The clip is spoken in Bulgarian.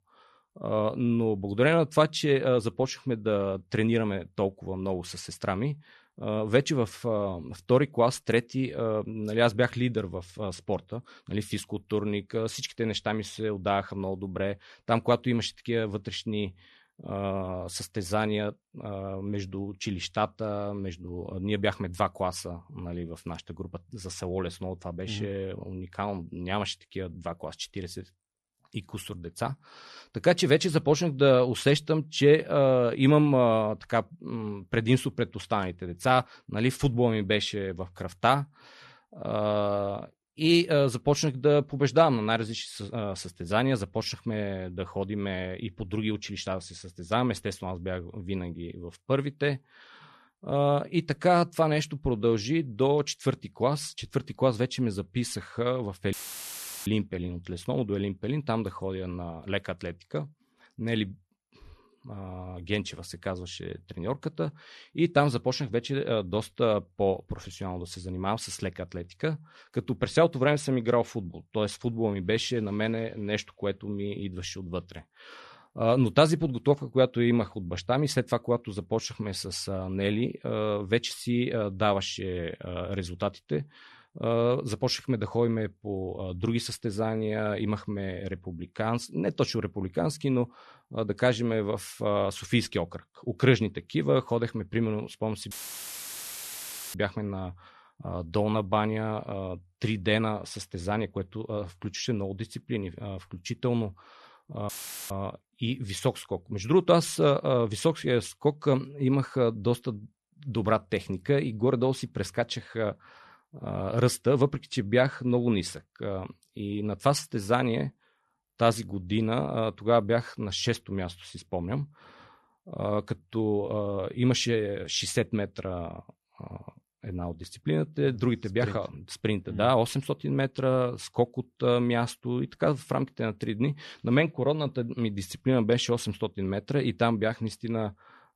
uh, но благодарение на това, че uh, започнахме да тренираме толкова много с сестра ми uh, вече във uh, втори клас, трети uh, нали, аз бях лидер в uh, спорта нали, физкултурник uh, всичките неща ми се отдаваха много добре там когато имаше такива вътрешни състезания между училищата, между ние бяхме два класа, нали, в нашата група за село Лесно, това беше mm-hmm. уникално, нямаше такива два класа 40 и кусор деца. Така че вече започнах да усещам, че а, имам а, така предимство пред останалите деца, нали, футбол ми беше в кръвта. а и а, започнах да побеждавам на най-различни състезания. Започнахме да ходиме и по други училища да се състезаваме. Естествено, аз бях винаги в първите. А, и така това нещо продължи до четвърти клас. Четвърти клас вече ме записаха в Елимпелин от Лесно, до Елимпелин. Там да ходя на лека атлетика. Генчева се казваше треньорката. и там започнах вече доста по-професионално да се занимавам с лека атлетика, като през цялото време съм играл в футбол, т.е. футбол ми беше на мене нещо, което ми идваше отвътре. Но тази подготовка, която имах от баща ми, след това, когато започнахме с Нели, вече си даваше резултатите започнахме да ходим по други състезания, имахме републикански, не точно републикански, но да кажем в Софийски окръг. Окръжни такива, ходехме, примерно, спомням си, бяхме на долна баня, три дена състезания, което включише много дисциплини, включително и висок скок. Между другото, аз висок скок имах доста добра техника и горе-долу си прескачах ръста, въпреки че бях много нисък. И на това състезание тази година тогава бях на 6-то място, си спомням, като имаше 60 метра една от дисциплината, другите спринта. бяха спринта, да, 800 метра, скок от място и така в рамките на 3 дни. На мен коронната ми дисциплина беше 800 метра и там бях наистина